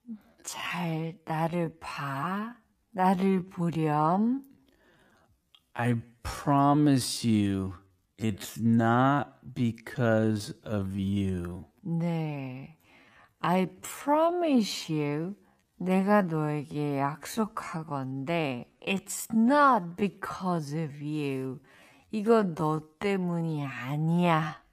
잘 나를 봐, 나를 보렴. I promise you, it's not because of you. 네, I promise you. 내가 너에게 약속하건데, it's not because of you. 이건 너 때문이